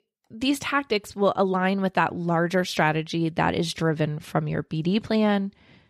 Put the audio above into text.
these tactics will align with that larger strategy that is driven from your BD plan